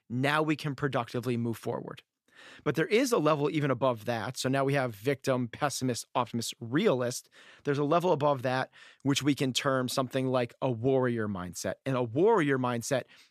now we can productively move forward but there is a level even above that so now we have victim pessimist optimist realist there's a level above that which we can term something like a warrior mindset and a warrior mindset